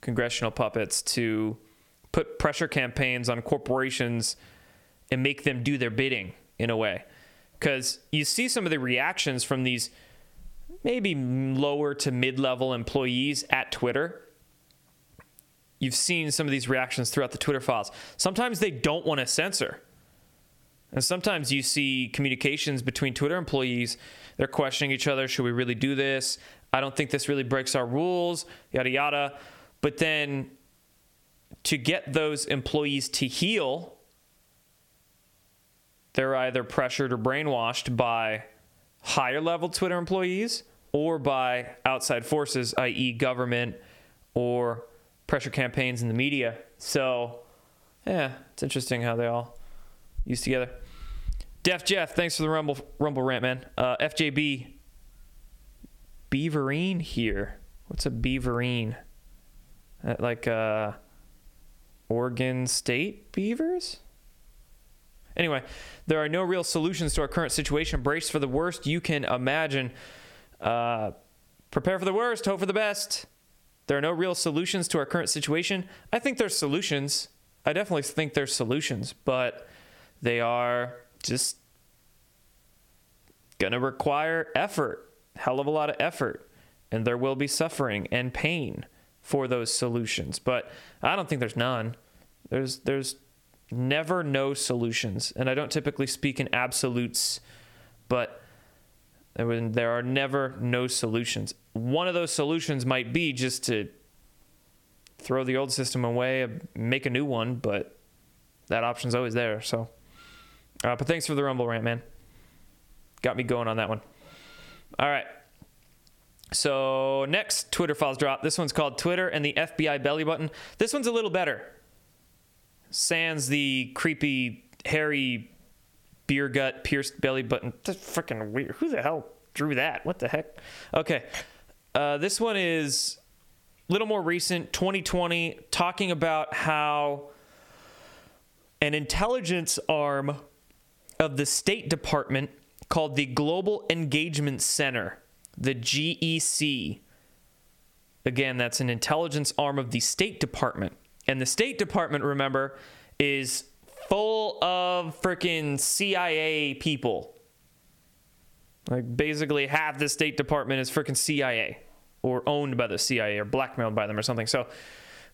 congressional puppets, to put pressure campaigns on corporations and make them do their bidding in a way. Because you see some of the reactions from these maybe lower to mid-level employees at Twitter. You've seen some of these reactions throughout the Twitter files. Sometimes they don't want to censor. And sometimes you see communications between Twitter employees. They're questioning each other. Should we really do this? I don't think this really breaks our rules, yada, yada. But then to get those employees to heal, they're either pressured or brainwashed by higher level Twitter employees or by outside forces, i.e., government or pressure campaigns in the media. So, yeah, it's interesting how they all use together. Def Jeff, thanks for the Rumble, Rumble rant, man. Uh, FJB, Beaverine here. What's a Beaverine? Like uh, Oregon State Beavers? Anyway, there are no real solutions to our current situation. Brace for the worst you can imagine. Uh, prepare for the worst. Hope for the best. There are no real solutions to our current situation. I think there's solutions. I definitely think there's solutions, but they are just going to require effort, hell of a lot of effort, and there will be suffering and pain for those solutions, but I don't think there's none. There's there's never no solutions. And I don't typically speak in absolutes, but there there are never no solutions. One of those solutions might be just to throw the old system away, make a new one, but that option's always there, so uh, but thanks for the Rumble rant, man. Got me going on that one. All right. So, next Twitter files drop. This one's called Twitter and the FBI belly button. This one's a little better. Sans the creepy, hairy, beer gut pierced belly button. That's freaking weird. Who the hell drew that? What the heck? Okay. Uh, this one is a little more recent, 2020, talking about how an intelligence arm. Of the State Department called the Global Engagement Center, the GEC. Again, that's an intelligence arm of the State Department. And the State Department, remember, is full of freaking CIA people. Like basically half the State Department is freaking CIA or owned by the CIA or blackmailed by them or something. So